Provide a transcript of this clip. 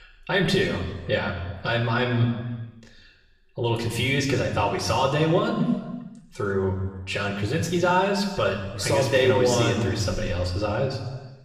I am too. Yeah. I'm I'm a little confused because I thought we saw day one through John Krasinski's eyes, but you I guess they can always one, see it through somebody else's eyes.